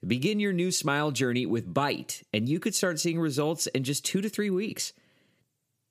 Begin your new smile journey with Bite, and you could start seeing results in just two to three weeks.